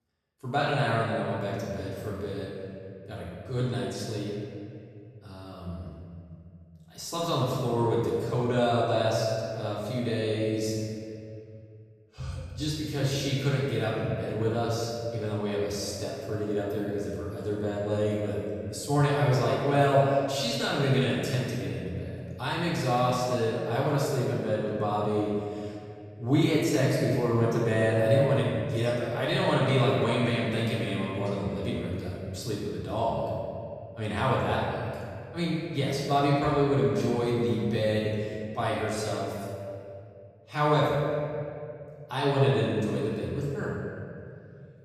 for about an hour. And then I went back to bed for a bit, got a good night's sleep. Um, I slept on the floor with Dakota last uh, few days just because she couldn't get up in bed with us, even though we have a step for her to get up there because of her other bad leg. But this morning, I was like, well, she's not even going to attempt to get into bed. I'm exhausted. I want to sleep in bed with Bobby. We had sex before we went to bed. I didn't want to get up. I didn't want to be like, wham, bam, thank you, ma'am. I'm going to the living room to sleep with the dog. I mean, how would that look? I mean, yes, Bobby probably would enjoy the bed by herself. However, I wanted to enjoy the bed with her.